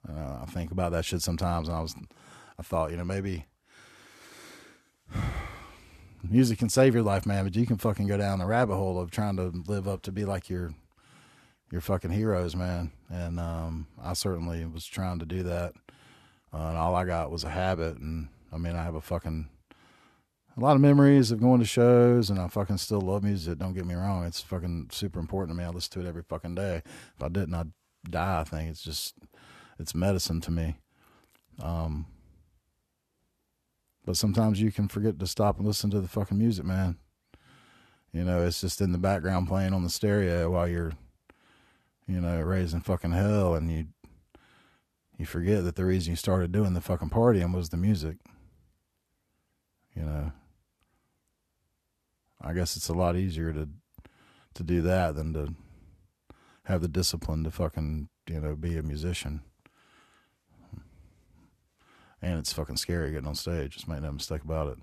Uh, I think about that shit sometimes. And I was, I thought, you know, maybe music can save your life, man. But you can fucking go down the rabbit hole of trying to live up to be like your, your fucking heroes, man. And um, I certainly was trying to do that. Uh, and all I got was a habit. And I mean, I have a fucking, a lot of memories of going to shows, and I fucking still love music. Don't get me wrong; it's fucking super important to me. I listen to it every fucking day. If I didn't, I'd die. I think it's just. It's medicine to me, um, but sometimes you can forget to stop and listen to the fucking music, man. You know, it's just in the background playing on the stereo while you're, you know, raising fucking hell, and you you forget that the reason you started doing the fucking partying was the music. You know, I guess it's a lot easier to to do that than to have the discipline to fucking you know be a musician. And it's fucking scary getting on stage. Just make no mistake about it.